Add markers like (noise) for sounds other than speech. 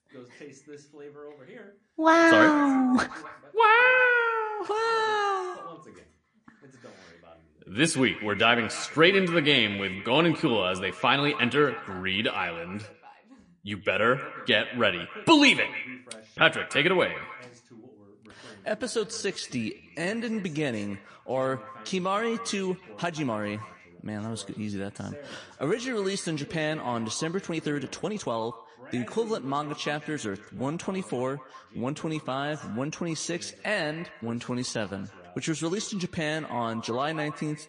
Wow. Sorry. (laughs) wow. Wow. Wow. This week we're diving straight into the game with Gon and Kula as they finally enter Greed Island. You better get ready believe it patrick take it away episode 60 end and beginning or kimari to hajimari man that was easy that time originally released in japan on december 23rd 2012 the equivalent manga chapters are 124 125 126 and 127 which was released in japan on july 19th